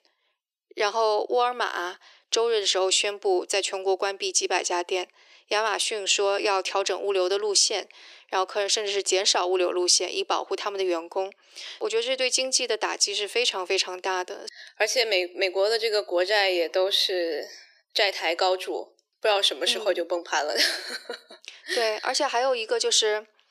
。然后沃尔玛、啊、周日的时候宣布在全国关闭几百家店，亚马逊说要调整物流的路线，然后客人甚至是减少物流路线以保护他们的员工。我觉得这对经济的打击是非常非常大的。而且美美国的这个国债也都是债台高筑。不知道什么时候就崩盘了、嗯。对，而且还有一个就是